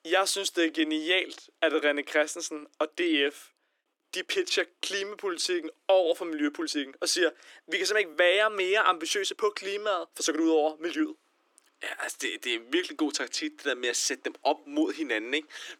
Jeg synes, det er genialt, at René Christensen og DF, de pitcher klimapolitikken over for miljøpolitikken og siger, vi kan simpelthen ikke være mere ambitiøse på klimaet, for så kan du ud over miljøet. Ja, altså det, det er en virkelig god taktik, det der med at sætte dem op mod hinanden, ikke?